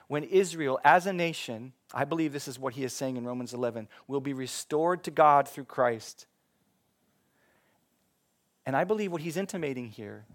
when Israel as a nation i believe this is what he is saying in Romans 11 will be restored to god through christ and i believe what he's intimating here